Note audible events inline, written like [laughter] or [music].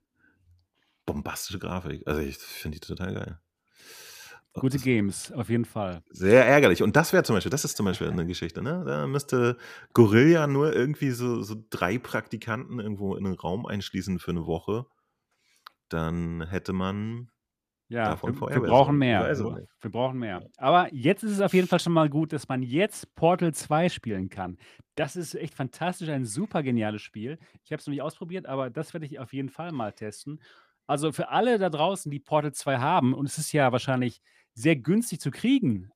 Bombastische Grafik. Also ich finde die total geil. Aber Gute Games, ist, auf jeden Fall. Sehr ärgerlich. Und das wäre zum Beispiel, das ist zum Beispiel [laughs] eine Geschichte, ne? Da müsste Gorilla nur irgendwie so, so drei Praktikanten irgendwo in einen Raum einschließen für eine Woche. Dann hätte man. Ja, für, wir brauchen so. mehr. Also, ja. Wir brauchen mehr. Aber jetzt ist es auf jeden Fall schon mal gut, dass man jetzt Portal 2 spielen kann. Das ist echt fantastisch, ein super geniales Spiel. Ich habe es noch nicht ausprobiert, aber das werde ich auf jeden Fall mal testen. Also für alle da draußen, die Portal 2 haben, und es ist ja wahrscheinlich sehr günstig zu kriegen